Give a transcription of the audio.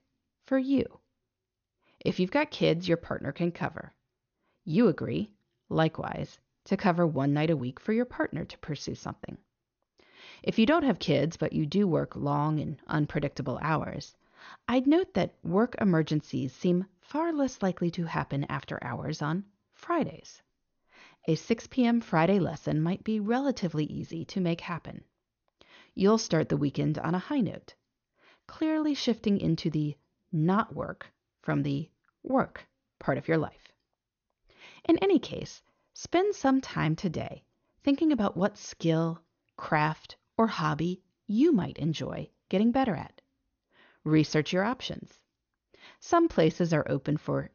for you. If you've got kids, your partner can cover. You agree, likewise, to cover one night a week for your partner to pursue something. If you don't have kids but you do work long and unpredictable hours, I'd note that work emergencies seem far less likely to happen after hours on Fridays. A 6 p.m. Friday lesson might be relatively easy to make happen. You'll start the weekend on a high note, clearly shifting into the not work from the work part of your life. In any case, spend some time today thinking about what skill, Craft or hobby you might enjoy getting better at. Research your options. Some places are open for